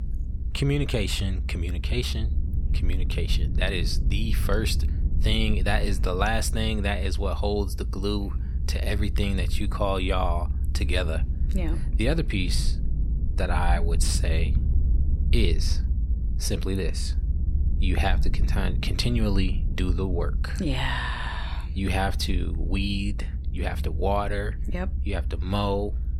communication, communication, communication. That is the first thing. That is the last thing. That is what holds the glue to everything that you call y'all together. Yeah. The other piece that I would say is simply this. You have to conti- continually do the work. Yeah. You have to weed. You have to water. Yep. You have to mow.